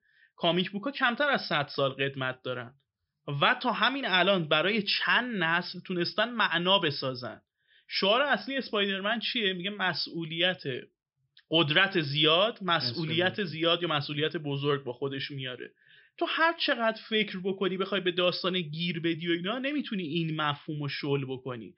کامیک بوکا کمتر از 100 سال قدمت دارن و تا همین الان برای چند نسل تونستن معنا بسازن شعار اصلی اسپایدرمن چیه؟ میگه مسئولیت قدرت زیاد مسئولیت زیاد یا مسئولیت بزرگ با خودش میاره تو هر چقدر فکر بکنی بخوای به داستان گیر بدی و اینا نمیتونی این مفهومو مفهوم رو شل بکنی